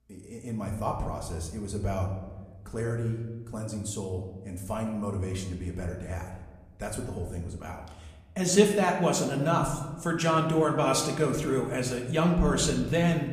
in my thought process. It was about clarity, cleansing soul and finding motivation to be a better dad. That's what the whole thing was about. As if that wasn't enough for John Dornbos to go through as a young person, then